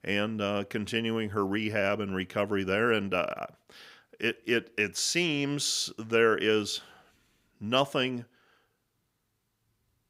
and uh, continuing her rehab and recovery there and uh, it, it, it seems there is nothing